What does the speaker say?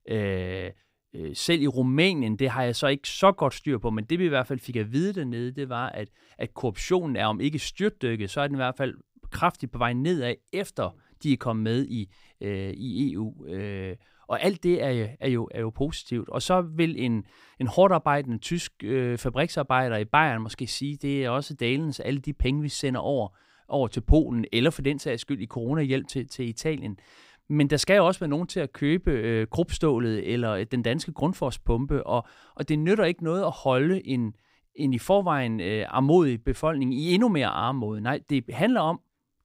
Øh, selv i Rumænien, det har jeg så ikke så godt styr på, men det vi i hvert fald fik at vide dernede, det var, at, at korruptionen er om ikke styrtdykket, så er den i hvert fald kraftigt på vej nedad, efter de er kommet med i, øh, i EU. Øh, og alt det er, er, jo, er jo positivt. Og så vil en, en hårdt arbejdende tysk øh, fabriksarbejder i Bayern måske sige, det er også Dalens alle de penge, vi sender over, over til Polen, eller for den sags skyld i coronahjælp til, til Italien. Men der skal jo også være nogen til at købe øh, krubstålet eller den danske grundfors pumpe. Og, og det nytter ikke noget at holde en, en i forvejen øh, armodig befolkning i endnu mere armod. Nej, det handler om,